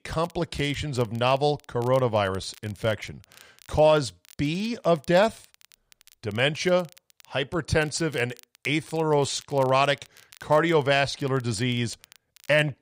complications of novel coronavirus infection. Cause B of death, dementia, hypertensive and atherosclerotic cardiovascular disease, and